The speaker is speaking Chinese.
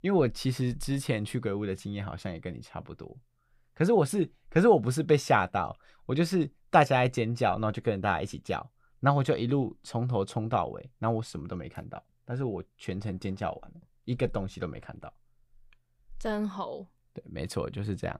因为我其实之前去鬼屋的经验好像也跟你差不多。可是我是，可是我不是被吓到，我就是。大家在尖叫，然后就跟着大家一起叫，然后我就一路从头冲到尾，然后我什么都没看到，但是我全程尖叫完了，一个东西都没看到。真猴，对，没错，就是这